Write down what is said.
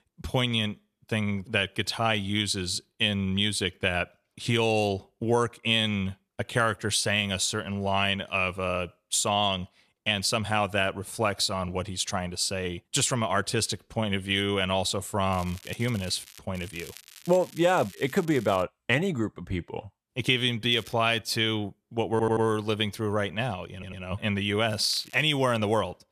poignant thing that Gatai uses in music that he'll work in a character saying a certain line of a song. And somehow that reflects on what he's trying to say, just from an artistic point of view and also from a humanist point of view. Well, yeah, it could be about any group of people. It can even be applied to what we're living through right now, you know, in the US, anywhere in the world.